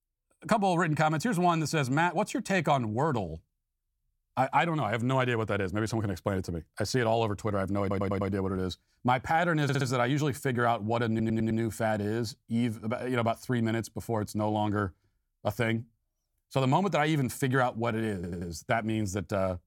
a couple of written comments. Here's one that says, Matt, what's your take on Wordle? I, I don't know i have no idea what that is maybe someone can explain it to me i see it all over twitter i have no idea what it is my pattern is that i usually figure out what a new fad is eve, about, you know about three minutes before it's no longer a thing so the moment that i even figure out what it is that means that uh,